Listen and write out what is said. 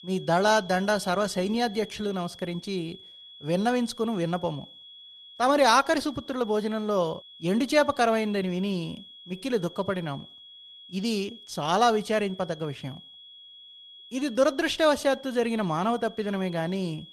మీ దళ దండ సర్వ సైన్యాధ్యక్షులు నమస్కరించి విన్నవించుకుని విన్నపము తమరి సుపుత్రుల భోజనంలో ఎండు చేప కరమైందని విని మిక్కిలి దుఃఖపడినాము ఇది చాలా విచారింపదగ్గ విషయం ఇది దురదృష్టవశాత్తు జరిగిన మానవ తప్పిదనమే కానీ